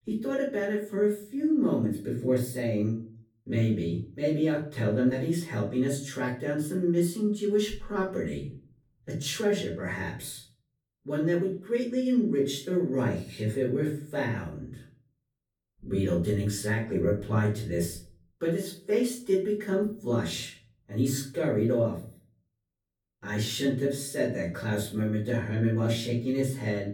he thought about it for a few moments before saying. Maybe, maybe I'll tell them that he's helping us track down some missing Jewish property. A treasure, perhaps. One that would greatly enrich the Reich if it were found. Riedel didn't exactly reply to this, but his face did become flush, and he scurried off. I shouldn't have said that, Klaus murmured to Hermann while shaking his head